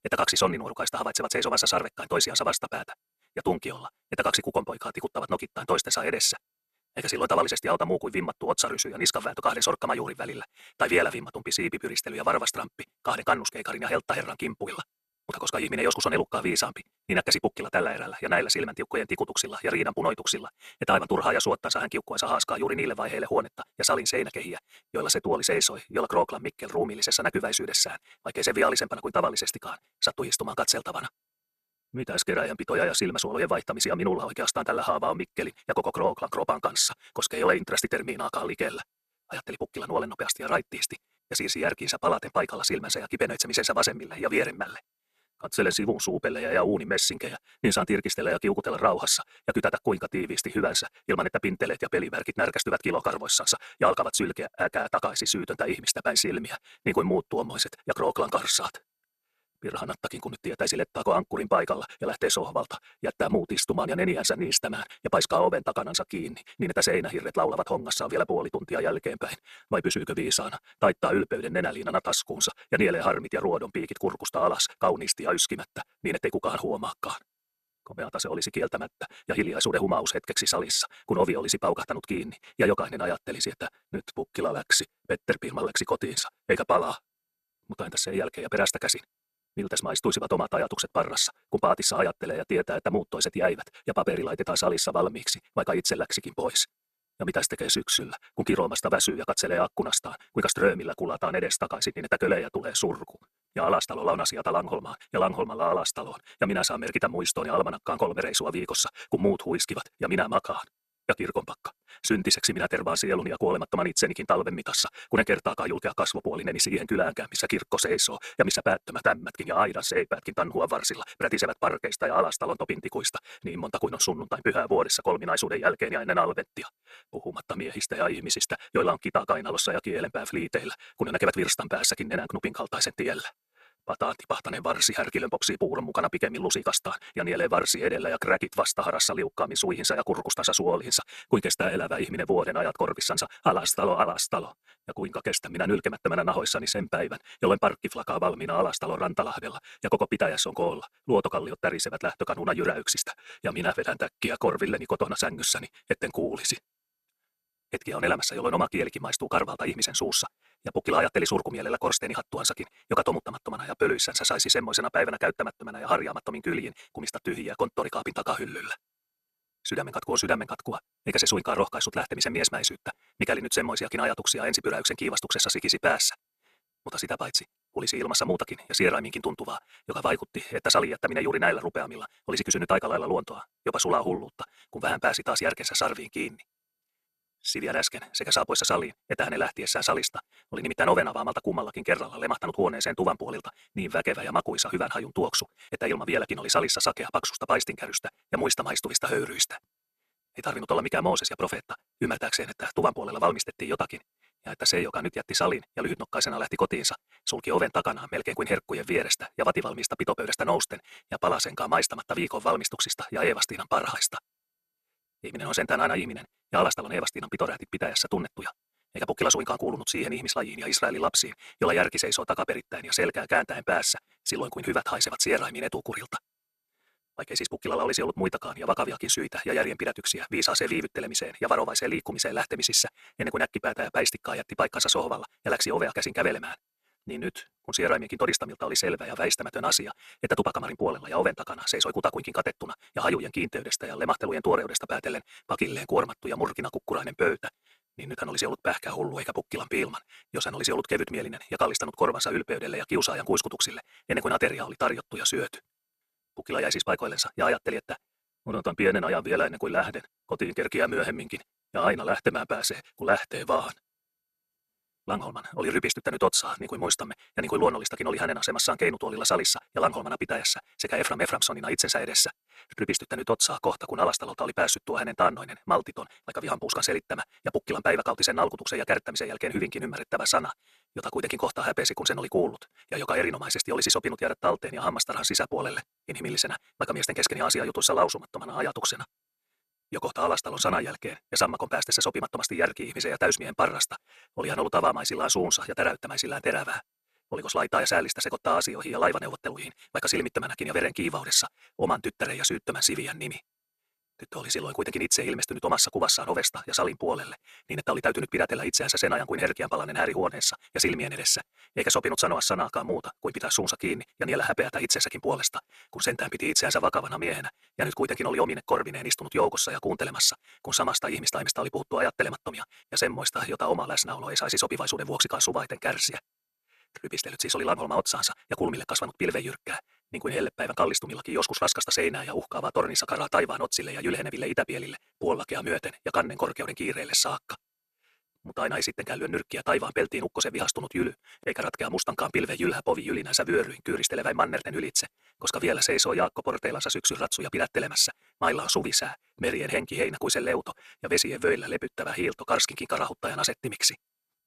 että kaksi sonninuorukaista havaitsevat seisovansa sarvekkain toisiaansa vastapäätä, ja tunkiolla, että kaksi kukonpoikaa tikuttavat nokittain toistensa edessä. Eikä silloin tavallisesti auta muu kuin vimmattu otsarysy ja niskanvääntö kahden sorkkamajuurin välillä, tai vielä vimmatumpi siipipyristely ja varvastramppi kahden kannuskeikarin ja helttaherran kimpuilla. Mutta koska ihminen joskus on elukkaa viisaampi, Ni niin näkäsi pukkilla tällä erällä ja näillä silmän tiukkojen tikutuksilla ja riidan punoituksilla, että aivan turhaa ja suottansa hän kiukkuansa haaskaa juuri niille vaiheille huonetta ja salin seinäkehiä, joilla se tuoli seisoi, jolla Krooklan mikkel ruumiillisessa näkyväisyydessään, vaikkei sen vialisempana kuin tavallisestikaan sattui istumaan katseltavana. Mitäs pitoja ja silmäsuolojen vaihtamisia minulla oikeastaan tällä haavaa on Mikkelin ja koko Krooklan kropan kanssa, koska ei ole intrasti termiinaakaan likellä, ajatteli pukkila nuolen nopeasti ja raittiisti ja siirsi järkiinsä palaten paikalla silmänsä ja kipenöitsemisensä vasemmille ja vieremmälle. Katselen sivun suupelle ja, ja uunimessinkejä niin saan tirkistellä ja kiukutella rauhassa ja kytätä kuinka tiiviisti hyvänsä, ilman että pinteleet ja pelivärkit närkästyvät kilokarvoissansa ja alkavat sylkeä äkää takaisin syytöntä ihmistä päin silmiä, niin kuin muut tuommoiset ja krooklan karsaat. Pirhanattakin, kun nyt tietäisi lettaako ankkurin paikalla ja lähtee sohvalta, jättää muut istumaan ja neniänsä niistämään ja paiskaa oven takanansa kiinni, niin että seinähirret laulavat hongassaan vielä puoli tuntia jälkeenpäin. Vai pysyykö viisaana, taittaa ylpeyden nenäliinana taskuunsa ja nielee harmit ja ruodon piikit kurkusta alas kauniisti ja yskimättä, niin ettei kukaan huomaakaan. Tomeata se olisi kieltämättä ja hiljaisuuden humaus hetkeksi salissa, kun ovi olisi paukahtanut kiinni ja jokainen ajattelisi, että nyt pukkila läksi, Petter läksi kotiinsa, eikä palaa. Mutta entäs se jälkeen ja perästä käsin? Miltäs maistuisivat omat ajatukset parrassa? kun paatissa ajattelee ja tietää, että muuttoiset jäivät ja paperi laitetaan salissa valmiiksi, vaikka itselläksikin pois. Ja mitä tekee syksyllä, kun kiroomasta väsyy ja katselee akkunastaan, kuinka Strömillä kulataan edestakaisin niin, että kölejä tulee surku ja alastalolla on asiata Langholmaan ja Langholmalla alastaloon. Ja minä saan merkitä muistoon ja almanakkaan kolme reisua viikossa, kun muut huiskivat ja minä makaan. Ja kirkon pakka. Syntiseksi minä tervaan sieluni ja kuolemattoman itsenikin talven mitassa, kun en kertaakaan julkea kasvopuolineni siihen kyläänkään, missä kirkko seisoo ja missä päättömät ämmätkin ja aidan seipäätkin tanhua varsilla prätisevät parkeista ja alastalon topintikuista, niin monta kuin on sunnuntain pyhää vuodessa kolminaisuuden jälkeen ja ennen alvettia puhumatta miehistä ja ihmisistä, joilla on kitaa kainalossa ja kielenpää fliiteillä, kun jo näkevät virstan päässäkin nenän knupin kaltaisen tiellä. Pataa tipahtaneen varsi härkilön popsii puuron mukana pikemmin lusikastaan ja nielee varsi edellä ja kräkit vastaharassa liukkaammin suihinsa ja kurkustansa suoliinsa, kuin kestää elävä ihminen vuoden ajat korvissansa alastalo alastalo. Ja kuinka kestä minä nylkemättömänä nahoissani sen päivän, jolloin parkkiflakaa valmiina alastalo rantalahdella ja koko pitäjäs on koolla luotokalliot tärisevät lähtökanuna jyräyksistä. Ja minä vedän täkkiä korvilleni kotona sängyssäni, etten kuulisi. Hetkiä on elämässä, jolloin oma kielikin maistuu karvalta ihmisen suussa. Ja pukkila ajatteli surkumielellä korsteeni hattuansakin – joka tomuttamattomana ja pölyissänsä saisi semmoisena päivänä käyttämättömänä ja harjaamattomin kyljin kumista tyhjiä konttorikaapin takahyllyllä. Sydämen katku on sydämen katkua, eikä se suinkaan rohkaissut lähtemisen miesmäisyyttä, mikäli nyt semmoisiakin ajatuksia ensipyräyksen kiivastuksessa sikisi päässä. Mutta sitä paitsi, olisi ilmassa muutakin ja sieraiminkin tuntuvaa joka vaikutti, että salijättäminen juuri näillä rupeamilla olisi kysynyt aika lailla luontoa, jopa sulaa hulluutta, kun vähän pääsi taas järkensä sarviin kiinni. Sivian äsken, sekä saapuessa saliin että hänen lähtiessään salista, oli nimittäin oven avaamalta kummallakin kerralla lemahtanut huoneeseen tuvan puolilta niin väkevä ja makuisa hyvän hajun tuoksu, että ilma vieläkin oli salissa sakea paksusta paistinkärystä ja muista maistuvista höyryistä. Ei tarvinnut olla mikään Mooses ja profeetta ymmärtääkseen, että tuvan puolella valmistettiin jotakin, ja että se, joka nyt jätti salin ja lyhytnokkaisena lähti kotiinsa, sulki oven takanaan melkein kuin herkkujen vierestä ja vativalmiista pitopöydästä nousten, ja palasenkaan maistamatta viikon valmistuksista ja Eevastiinan parhaista. Ihminen on sentään aina ihminen ja alastalon Eevastiinan pitoräätit pitäjässä tunnettuja, eikä pukkila suinkaan kuulunut siihen ihmislajiin ja Israelin lapsiin, jolla järki seisoo takaperittäin ja selkää kääntäen päässä, silloin kuin hyvät haisevat sieraimiin etukurilta. Vaikei siis Pukkilalla olisi ollut muitakaan ja vakaviakin syitä ja järjenpidätyksiä viisaaseen viivyttelemiseen ja varovaiseen liikkumiseen lähtemisissä, ennen kuin äkkipäätä ja päistikkaa jätti paikkansa sohvalla ja läksi ovea käsin kävelemään. Niin nyt, kun sieraimienkin todistamilta oli selvä ja väistämätön asia, että tupakamarin puolella ja oven takana seisoi kutakuinkin katettuna ja hajujen kiinteydestä ja lemahtelujen tuoreudesta päätellen pakilleen kuormattu ja murkina kukkurainen pöytä, niin nyt hän olisi ollut pähkä hullu eikä pukkilan piilman, jos hän olisi ollut kevytmielinen ja kallistanut korvansa ylpeydelle ja kiusaajan kuiskutuksille ennen kuin ateria oli tarjottu ja syöty. Pukkila jäi siis paikoillensa ja ajatteli, että odotan pienen ajan vielä ennen kuin lähden. Kotiin kerkiää myöhemminkin ja aina lähtemään pääsee, kun lähtee vaan. Langholman oli rypistyttänyt otsaa, niin kuin muistamme, ja niin kuin luonnollistakin oli hänen asemassaan keinutuolilla salissa ja Langholmana pitäjässä sekä Efram Eframsonina itsensä edessä, nyt rypistyttänyt otsaa kohta, kun alastalolta oli päässyt tuo hänen taannoinen, maltiton, vaikka vihan puuskan selittämä ja pukkilan päiväkautisen alkutuksen ja kärttämisen jälkeen hyvinkin ymmärrettävä sana, jota kuitenkin kohtaa häpesi, kun sen oli kuullut ja joka erinomaisesti olisi sopinut jäädä talteen ja hammastarhan sisäpuolelle inhimillisenä, vaikka miesten keskeni asiajutuissa lausumattomana ajatuksena jo kohta alastalon sanan jälkeen ja sammakon päästessä sopimattomasti järki-ihmiseen ja täysmiehen parrasta, oli hän ollut avaamaisillaan suunsa ja täräyttämäisillään terävää. Olikos laitaa ja säällistä sekoittaa asioihin ja laivaneuvotteluihin, vaikka silmittömänäkin ja veren kiivaudessa, oman tyttären ja syyttömän siviän nimi. Tyttö oli silloin kuitenkin itse ilmestynyt omassa kuvassaan ovesta ja salin puolelle, niin että oli täytynyt pidätellä itseänsä sen ajan kuin herkiän palanen häri huoneessa ja silmien edessä, eikä sopinut sanoa sanaakaan muuta kuin pitää suunsa kiinni ja niellä häpeätä itsensäkin puolesta, kun sentään piti itseänsä vakavana miehenä ja nyt kuitenkin oli omine korvineen istunut joukossa ja kuuntelemassa, kun samasta ihmistaimesta oli puhuttu ajattelemattomia ja semmoista, jota oma läsnäolo ei saisi sopivaisuuden vuoksikaan suvaiten kärsiä. Rypistelyt siis oli langholma otsaansa ja kulmille kasvanut pilvejyrkkää, niin kuin hellepäivän kallistumillakin joskus raskasta seinää ja uhkaavaa tornissa karaa taivaan otsille ja jylheneville itäpielille, puollakea myöten ja kannen korkeuden kiireelle saakka mutta aina ei sittenkään lyö nyrkkiä taivaan peltiin ukkosen vihastunut jyly, eikä ratkea mustankaan pilve jylhä povi ylinänsä vyöryin kyyristeleväin mannerten ylitse, koska vielä seisoo Jaakko porteilansa syksyn ratsuja pidättelemässä, mailla on suvisää, merien henki heinäkuisen leuto, ja vesien vöillä lepyttävä hiilto karskinkin karahuttajan asettimiksi